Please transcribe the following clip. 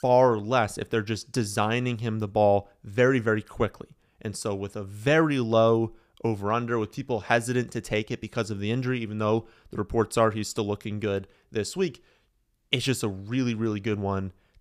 Far less if they're just designing him the ball very, very quickly. And so, with a very low over under, with people hesitant to take it because of the injury, even though the reports are he's still looking good this week, it's just a really, really good one